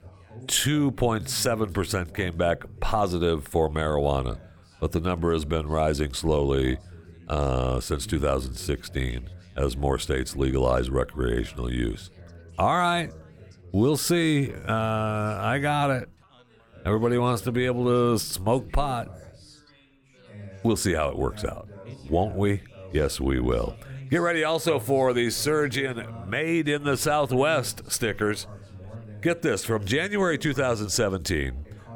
2.7% came back positive for marijuana. But the number has been rising slowly uh, since 2016 as more states legalize recreational use. All right, we'll see. Uh, I got it. Everybody wants to be able to smoke pot. We'll see how it works out. Won't we? Yes, we will. Get ready also for the surge in Made in the Southwest stickers. Get this from January 2017